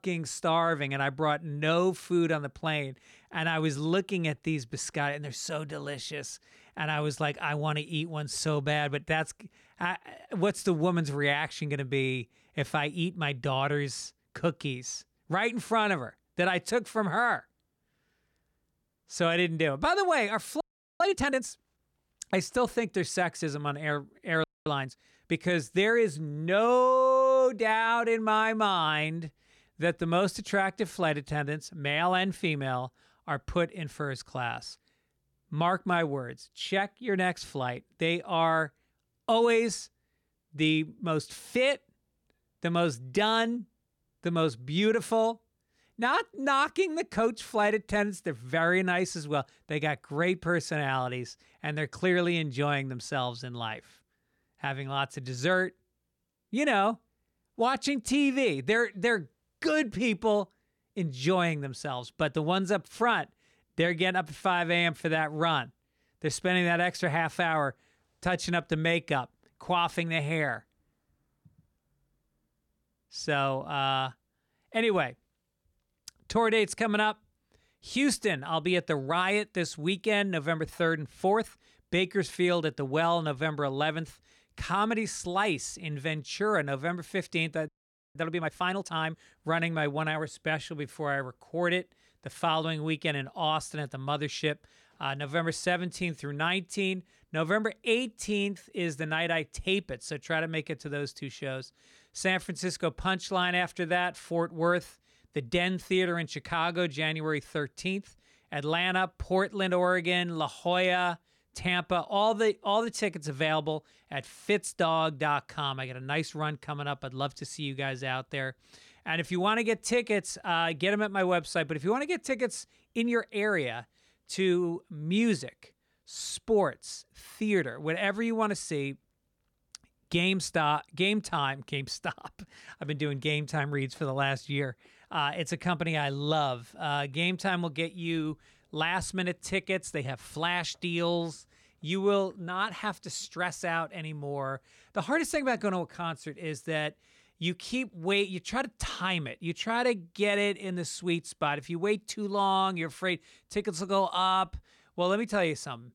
starving and I brought no food on the plane. And I was looking at these biscotti and they're so delicious. And I was like, I want to eat one so bad. But that's I, what's the woman's reaction going to be if I eat my daughter's cookies right in front of her that I took from her? So I didn't do it. By the way, our flight attendants. I still think there's sexism on air, airlines because there is no doubt in my mind that the most attractive flight attendants, male and female, are put in first class. Mark my words, check your next flight. They are always the most fit, the most done, the most beautiful not knocking the coach flight attendants they're very nice as well they got great personalities and they're clearly enjoying themselves in life having lots of dessert you know watching tv they're they're good people enjoying themselves but the ones up front they're getting up at 5am for that run they're spending that extra half hour touching up the makeup coiffing the hair so uh anyway Tour dates coming up. Houston, I'll be at the Riot this weekend, November 3rd and 4th. Bakersfield at the Well, November 11th. Comedy Slice in Ventura, November 15th. That'll be my final time running my one hour special before I record it the following weekend in Austin at the Mothership, uh, November 17th through 19th. November 18th is the night I tape it, so try to make it to those two shows. San Francisco Punchline after that, Fort Worth the den theater in chicago january 13th atlanta portland oregon la jolla tampa all the all the tickets available at fitsdog.com i got a nice run coming up i'd love to see you guys out there and if you want to get tickets uh, get them at my website but if you want to get tickets in your area to music sports theater whatever you want to see GameStop, GameTime, GameStop. I've been doing GameTime reads for the last year. Uh, it's a company I love. Uh, GameTime will get you last minute tickets. They have flash deals. You will not have to stress out anymore. The hardest thing about going to a concert is that you keep wait. You try to time it, you try to get it in the sweet spot. If you wait too long, you're afraid tickets will go up. Well, let me tell you